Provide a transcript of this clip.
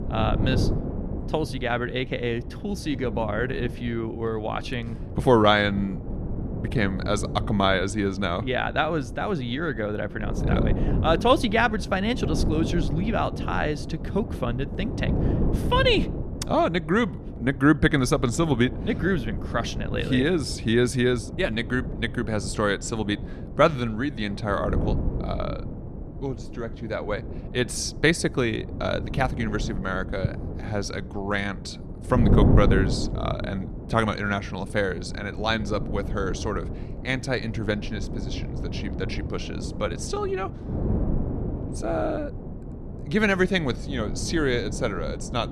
uh, Miss Tulsi Gabbard, A.K.A. Tulsi Gabbard. If you were watching before Ryan became as Akamai as he is now. Yeah, that was that was a year ago that I pronounced it that yeah. way. Uh Tulsi Gabbard's financial disclosures leave out ties to Coke funded think tank. Funny. Oh Nick Groob. Nick Groob picking this up in Civil Beat. Nick Groob's been crushing it lately. He is, he is, he is. Yeah, Nick Group Nick Groob has a story at Civil Beat. Rather than read the entire article, uh, we'll just direct you that way. It's basically uh the Catholic University of America has a grant from the Koch brothers, uh and talking about international affairs and it lines up with her sort of anti-interventionist positions that she that she pushes but it's still you know it's uh given everything with you know syria etc it's not